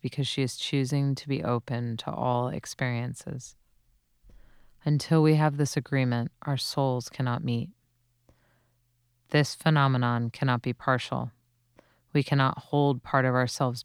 because she is choosing to be open to all experiences until we have this agreement our souls cannot meet this phenomenon cannot be partial we cannot hold part of ourselves